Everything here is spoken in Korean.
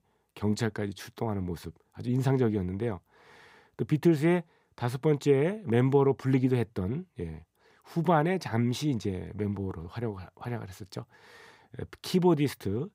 경찰까지 출동하는 모습 아주 인상적이었는데요. 그 비틀즈의 다섯 번째 멤버로 불리기도 했던 예. 후반에 잠시 이제 멤버로 활약, 활약을 했었죠. 키보디스트